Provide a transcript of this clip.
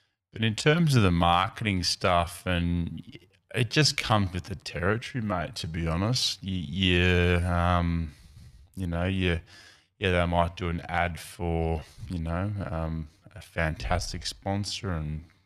but in terms of the marketing stuff, and it just comes with the territory, mate. To be honest, you you, um, you know, you, yeah, they might do an ad for you know um, a fantastic sponsor and